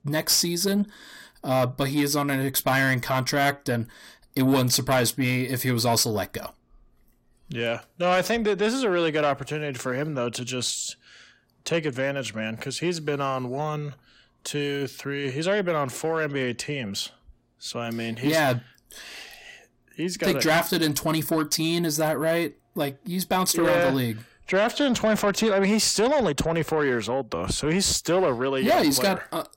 next season. Uh, but he is on an expiring contract, and it wouldn't surprise me if he was also let go. Yeah, no, I think that this is a really good opportunity for him, though, to just. Take advantage, man, because he's been on one, two, three. He's already been on four NBA teams. So I mean, he's... yeah, he's got. I think a, drafted in twenty fourteen. Is that right? Like he's bounced around yeah. the league. Drafted in twenty fourteen. I mean, he's still only twenty four years old, though. So he's still a really yeah. Young he's player. got uh,